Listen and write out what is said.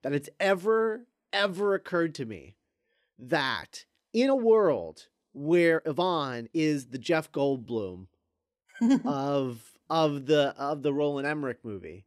that it's ever, ever occurred to me that in a world where Yvonne is the Jeff Goldblum of, of, the, of the Roland Emmerich movie,